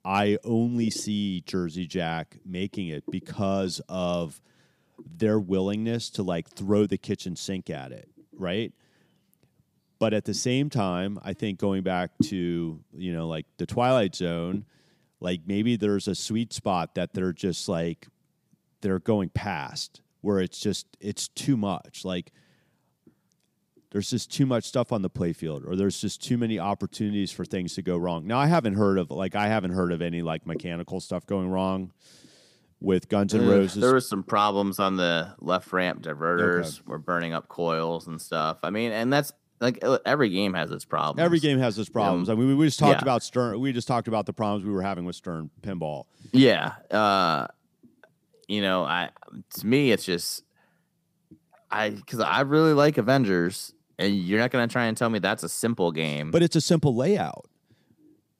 I only see Jersey Jack making it because of their willingness to like throw the kitchen sink at it, right? But at the same time, I think going back to, you know, like the Twilight Zone, like maybe there's a sweet spot that they're just like they're going past where it's just it's too much. Like there's just too much stuff on the play field or there's just too many opportunities for things to go wrong. Now I haven't heard of like I haven't heard of any like mechanical stuff going wrong with guns and roses. Uh, there was some problems on the left ramp diverters okay. were burning up coils and stuff. I mean and that's like every game has its problems. Every game has its problems. Um, I mean, we just talked yeah. about Stern. We just talked about the problems we were having with Stern Pinball. Yeah. Uh, you know, I to me, it's just I because I really like Avengers, and you're not going to try and tell me that's a simple game. But it's a simple layout.